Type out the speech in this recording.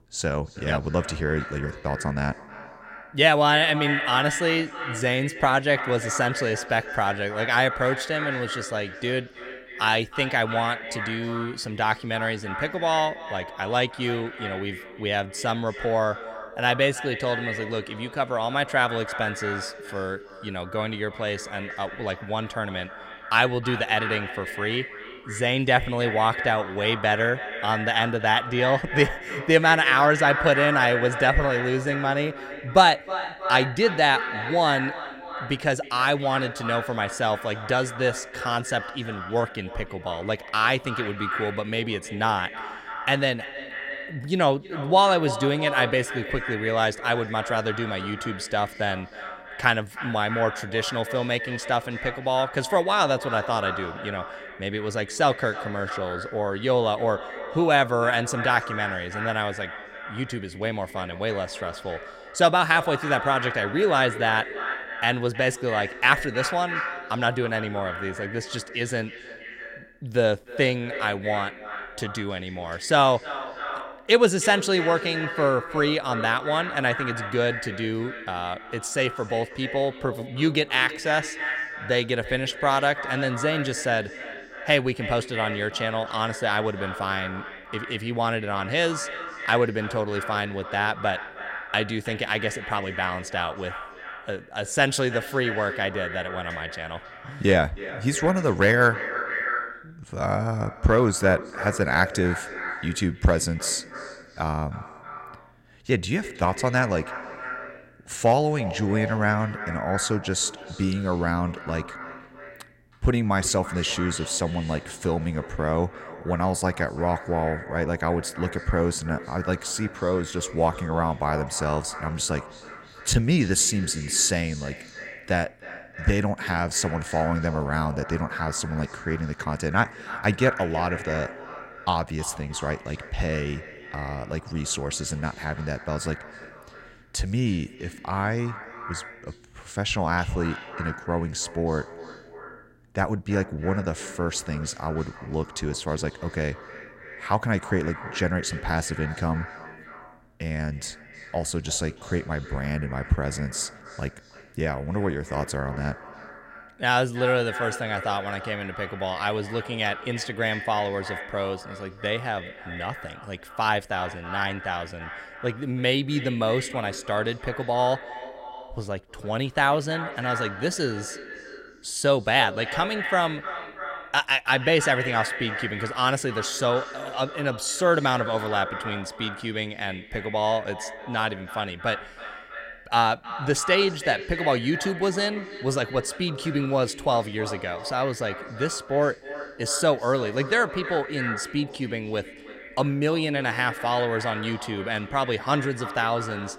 So yeah, yep. I would love to hear your thoughts on that. Yeah, well, I mean, honestly, Zane's project was essentially a spec project. Like, I approached him and was just like, "Dude, I think I want to do some documentaries in pickleball. Like, I like you. You know, we've we have some rapport." And I basically told him, "I was like, look, if you cover all my travel expenses for you know going to your place and uh, like one tournament, I will do the editing for free." Zane definitely walked out way better on the end of that deal. The the amount of hours I put in, I was definitely losing money, but I did that one because I wanted to know for myself like does this concept even work in pickleball? Like I think it would be cool, but maybe it's not. And then you know, while I was doing it, I basically quickly realized I would much rather do my YouTube stuff than kind of my more traditional filmmaking stuff in pickleball because for a while that's what i thought i'd do you know maybe it was like selkirk commercials or yola or whoever and some documentaries and then i was like youtube is way more fun and way less stressful so about halfway through that project i realized that and was basically like after this one i'm not doing any more of these like this just isn't the thing i want to do anymore so it was essentially working for free on that one. And I think it's good to do. Uh, it's safe for both people. You get access, they get a finished product. And then Zane just said, hey, we can post it on your channel. Honestly, I would have been fine. If, if he wanted it on his, I would have been totally fine with that. But I do think, I guess it probably balanced out with uh, essentially the free work I did that it went on my channel. Yeah. He's one of the rare uh, pros that has an active YouTube presence. Um yeah, do you have thoughts on that? Like following Julian around and also just being around like putting myself in the shoes of someone like filming a pro. When I was like at Rockwall, right? Like I would look at pros and I'd like see pros just walking around by themselves. And I'm just like, to me, this seems insane. Like that they don't have someone following them around, that they don't have someone like creating the content. And I I get a lot of the obvious things, right? Like pay uh like resources and not having that but I was like to me if i was a professional athlete in a growing sport that would be like one of the first things i would look to as far as like okay how can i create like generate some passive income and also just like create my brand and my presence like yeah i wonder what your thoughts are on that now, that was literally the first thing I thought when I came into pickleball. I was looking at Instagram followers of pros and I was like, they have nothing like 5,000, 9,000. Like, maybe the most when I started pickleball was like 20,000. And I was like, this is so bad. Like, coming from, I, I base everything off speed cubing because honestly, there's so uh, an absurd amount of overlap between speed cubing and pickleball. It's not even funny. But, uh, the stage that pickleball YouTube was in was like what speed cubing was 12 years ago. So I was like, this sport is so early. Like there are people in speed cubing with a million and a half followers on YouTube and probably hundreds of thousands